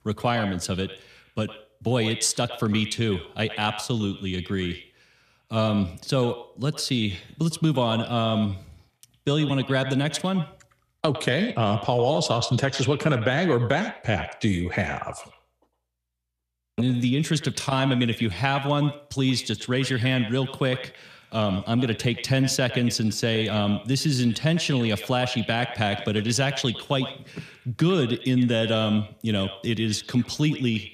requirements of it. But boy, it stuck for me too. I absolutely agree. Um, so let's see. Let's move on. Um, Bill, you want to grab the next one? Okay. Uh, Paul Wallace, Austin, Texas. What kind of bag or backpack do you have? in the interest of time i mean if you have one please just raise your hand real quick um, i'm going to take 10 seconds and say um, this is intentionally a flashy backpack but it is actually quite good in that um, you know it is completely